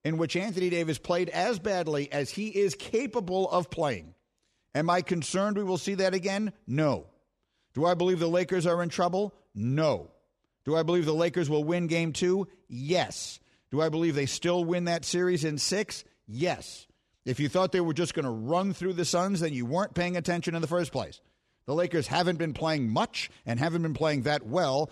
in which Anthony Davis played as badly as he is capable of playing. Am I concerned we will see that again? No. Do I believe the Lakers are in trouble? No. Do I believe the Lakers will win game two? Yes. Do I believe they still win that series in six? Yes. If you thought they were just going to run through the Suns, then you weren't paying attention in the first place. The Lakers haven't been playing much and haven't been playing that well,